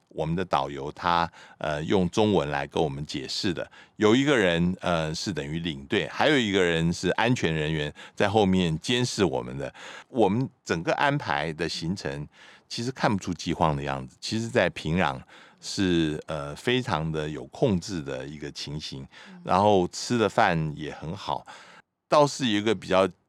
我们的导游他，他呃用中文来跟我们解释的；有一个人呃是等于领队，还有一个人是安全人员在后面监视我们的。我们整个安排的行程其实看不出饥荒的样子，其实，在平壤是呃非常的有控制的一个情形，然后吃的饭也很好。倒是一个比较